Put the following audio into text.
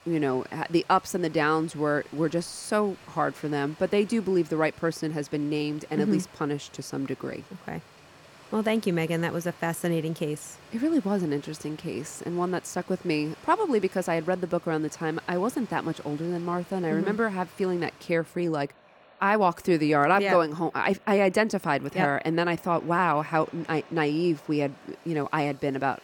you know the ups and the downs were were just so hard for them but they do believe the right person has been named and mm-hmm. at least punished to some degree okay well thank you megan that was a fascinating case it really was an interesting case and one that stuck with me probably because i had read the book around the time i wasn't that much older than martha and mm-hmm. i remember have feeling that carefree like i walked through the yard i'm yep. going home i, I identified with yep. her and then i thought wow how na- naive we had you know i had been about